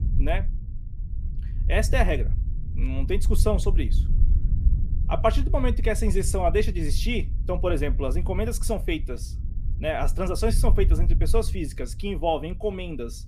né? Esta é a regra. Não tem discussão sobre isso. A partir do momento que essa isenção deixa de existir, então, por exemplo, as encomendas que são feitas... As transações que são feitas entre pessoas físicas que envolvem encomendas